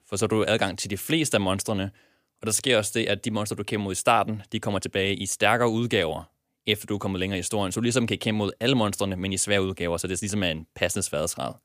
For så har du adgang til de fleste af monstrene, og der sker også det, at de monster, du kæmper mod i starten, de kommer tilbage i stærkere udgaver, efter du kommer længere i historien. Så du ligesom kan kæmpe mod alle monstrene, men i svære udgaver, så det ligesom er ligesom en passende sværdesrad.